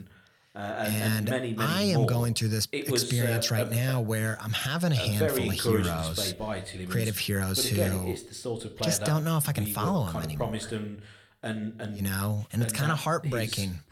And I am going through this experience right now where I'm having a handful of heroes, creative heroes, who I just don't know if I can follow them anymore. You know, and it's kind of heartbreaking,